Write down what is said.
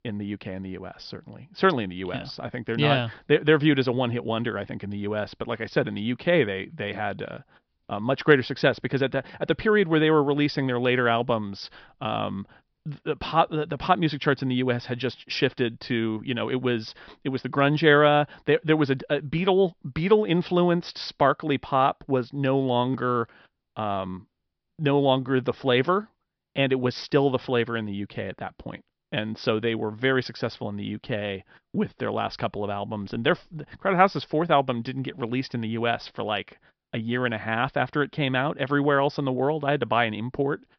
in the UK and the US. Certainly, certainly in the US, yeah. I think they're yeah. not they, they're viewed as a one hit wonder. I think in the US, but like I said, in the UK, they they had a, a much greater success because at the at the period where they were releasing their later albums. Um, the pop, the pop music charts in the U.S. had just shifted to you know it was it was the grunge era. There, there was a, a beetle beetle influenced sparkly pop was no longer, um, no longer the flavor, and it was still the flavor in the U.K. at that point. And so they were very successful in the U.K. with their last couple of albums. And their Crowded House's fourth album didn't get released in the U.S. for like a year and a half after it came out. Everywhere else in the world, I had to buy an import